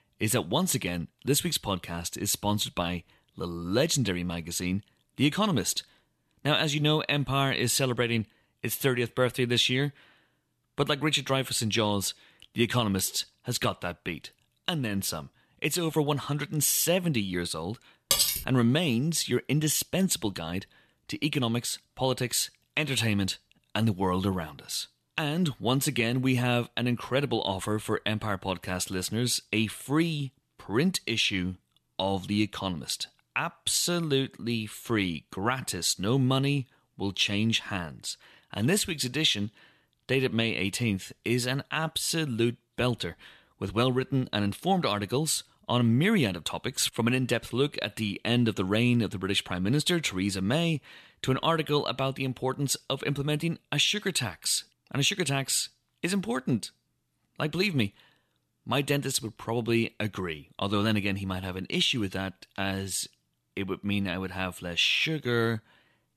is that once again, this week's podcast is sponsored by the legendary magazine, The Economist. Now, as you know, Empire is celebrating its 30th birthday this year. But like Richard Dreyfus and Jaws, The Economist has got that beat. And then some. It's over 170 years old and remains your indispensable guide to economics, politics, entertainment, and the world around us. And once again, we have an incredible offer for Empire Podcast listeners a free print issue of The Economist. Absolutely free, gratis, no money will change hands. And this week's edition, dated May 18th, is an absolute belter with well written and informed articles on a myriad of topics from an in depth look at the end of the reign of the British Prime Minister, Theresa May, to an article about the importance of implementing a sugar tax. And a sugar tax is important. Like, believe me, my dentist would probably agree. Although, then again, he might have an issue with that, as it would mean I would have less sugar